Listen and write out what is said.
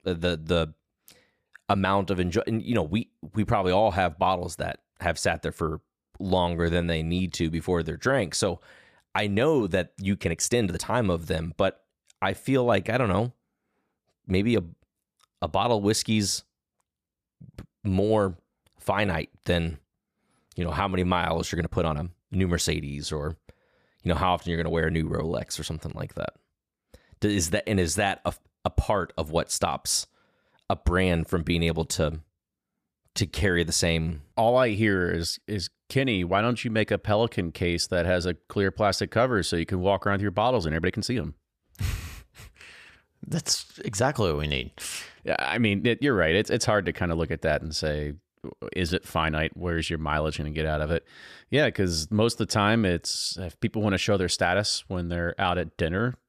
the the amount of enjoy- and, you know we we probably all have bottles that have sat there for longer than they need to before they're drank so i know that you can extend the time of them but i feel like i don't know maybe a a bottle of whiskey's more finite than you know how many miles you're going to put on a new mercedes or you know how often you're going to wear a new rolex or something like that Does, is that and is that a, a part of what stops a brand from being able to to carry the same. All I hear is is Kenny. Why don't you make a Pelican case that has a clear plastic cover so you can walk around with your bottles and everybody can see them? That's exactly what we need. Yeah, I mean, it, you're right. It's it's hard to kind of look at that and say. Is it finite? Where's your mileage going to get out of it? Yeah, because most of the time, it's if people want to show their status when they're out at dinner,